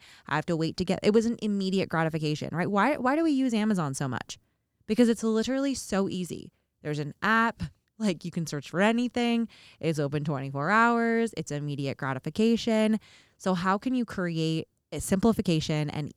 have to wait to get, it was an immediate gratification, right? Why, why do we use Amazon so much? Because it's literally so easy. There's an app. Like you can search for anything. It's open 24 hours. It's immediate gratification. So, how can you create a simplification and